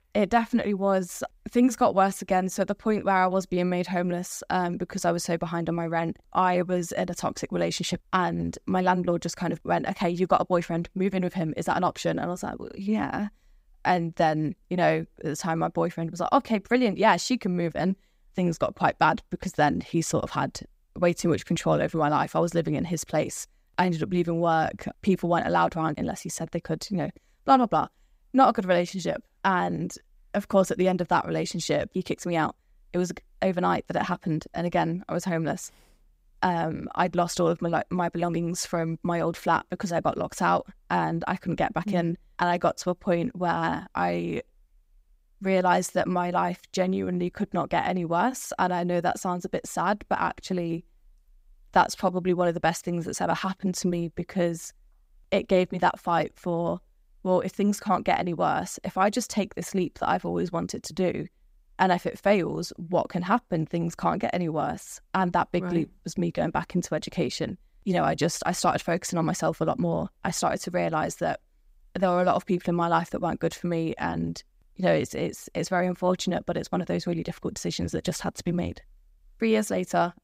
it definitely was. Things got worse again. So, at the point where I was being made homeless um, because I was so behind on my rent, I was in a toxic relationship. And my landlord just kind of went, Okay, you've got a boyfriend, move in with him. Is that an option? And I was like, well, Yeah. And then, you know, at the time my boyfriend was like, Okay, brilliant. Yeah, she can move in. Things got quite bad because then he sort of had way too much control over my life. I was living in his place. I ended up leaving work. People weren't allowed around unless he said they could, you know, blah, blah, blah. Not a good relationship. And of course, at the end of that relationship, he kicked me out. It was overnight that it happened. And again, I was homeless. Um, I'd lost all of my lo- my belongings from my old flat because I got locked out and I couldn't get back yeah. in. And I got to a point where I realized that my life genuinely could not get any worse. And I know that sounds a bit sad, but actually, that's probably one of the best things that's ever happened to me because it gave me that fight for. Well, if things can't get any worse, if I just take this leap that I've always wanted to do, and if it fails, what can happen? Things can't get any worse. And that big right. leap was me going back into education. You know, I just I started focusing on myself a lot more. I started to realise that there were a lot of people in my life that weren't good for me, and you know, it's it's it's very unfortunate, but it's one of those really difficult decisions that just had to be made. Three years later,